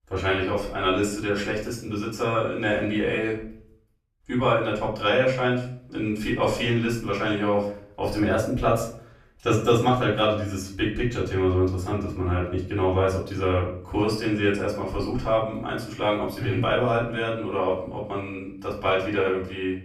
wahrscheinlich auf einer Liste der schlechtesten Besitzer in der NBA überall in der Top 3 erscheint, in, auf vielen Listen wahrscheinlich auch auf, auf dem ersten Platz. Das, das macht halt gerade dieses Big-Picture-Thema so interessant, dass man halt nicht genau weiß, ob dieser Kurs, den sie jetzt erstmal versucht haben einzuschlagen, ob sie mhm. den beibehalten werden oder ob, ob man das bald wieder irgendwie